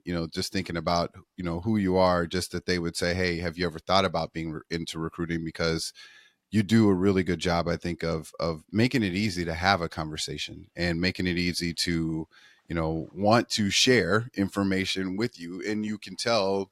you know, just thinking about, you know, who you are, just that they would say, Hey, have you ever thought about being re- into recruiting? Because, you do a really good job, I think, of of making it easy to have a conversation and making it easy to, you know, want to share information with you. And you can tell